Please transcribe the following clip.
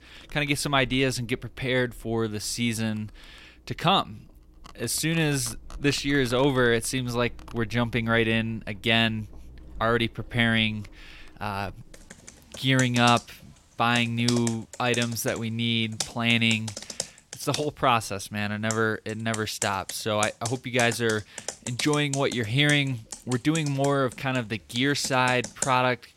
kind of get some ideas and get prepared for the season to come as soon as this year is over it seems like we're jumping right in again already preparing uh, gearing up buying new items that we need planning it's the whole process man I never it never stops so I, I hope you guys are enjoying what you're hearing we're doing more of kind of the gear side product